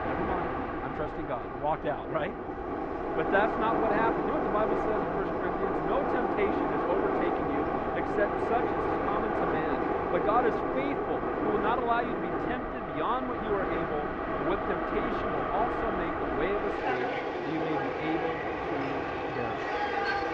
never mind. I'm trusting God and walked out right. But that's not what happened. You know what the Bible says in 1 Corinthians? No temptation has overtaken you except such as is common to man. But God is faithful, who will not allow you to be tempted beyond what you are able, but with temptation will also make the way of escape that you may be able to bear it.